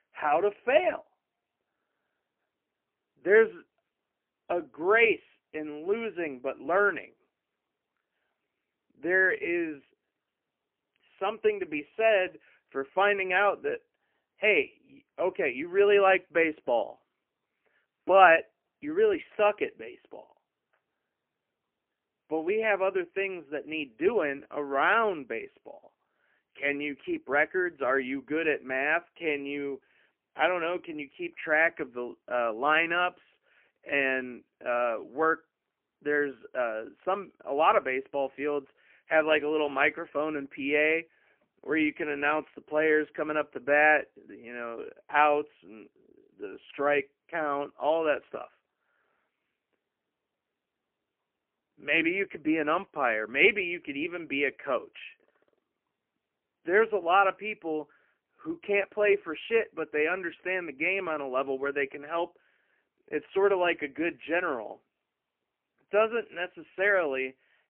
how to fail. There's a grace in losing but learning. There is something to be said for finding out that, hey, okay, you really like baseball, but you really suck at baseball but we have other things that need doing around baseball can you keep records are you good at math can you i don't know can you keep track of the uh, lineups and uh, work there's uh, some a lot of baseball fields have like a little microphone and pa where you can announce the players coming up to bat you know outs and the strike count all that stuff Maybe you could be an umpire. Maybe you could even be a coach. There's a lot of people who can't play for shit, but they understand the game on a level where they can help. It's sort of like a good general doesn't necessarily